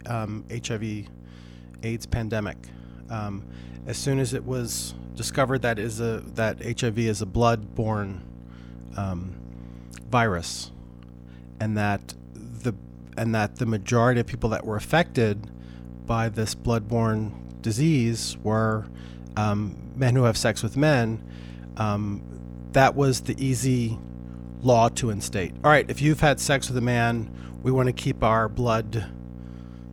HIV. AIDS pandemic. Um, as soon as it was discovered that is a that HIV is a blood borne um, virus, and that the and that the majority of people that were affected by this blood borne disease were um, men who have sex with men, um, that was the easy law to instate. All right, if you've had sex with a man, we want to keep our blood.